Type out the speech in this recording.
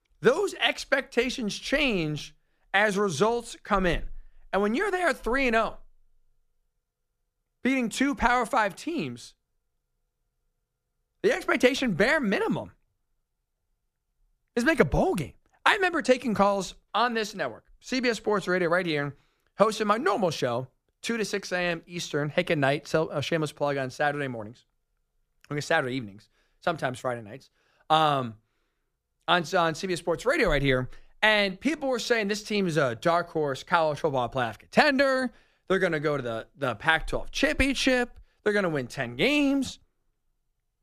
those expectations change as results come in. And when you're there 3 0. Beating two Power 5 teams. The expectation, bare minimum, is make a bowl game. I remember taking calls on this network. CBS Sports Radio right here. Hosting my normal show. 2 to 6 a.m. Eastern. Hiccup Night. So a shameless plug on Saturday mornings. I mean, Saturday evenings. Sometimes Friday nights. Um, on, on CBS Sports Radio right here. And people were saying this team is a dark horse, college football player. Tender. They're gonna to go to the, the Pac-12 championship. They're gonna win ten games.